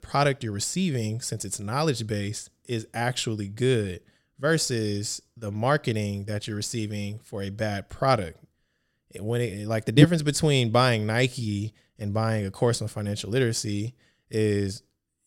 product you're receiving, since it's knowledge based, is actually good versus the marketing that you're receiving for a bad product. And when it Like the difference between buying Nike and buying a course on financial literacy is.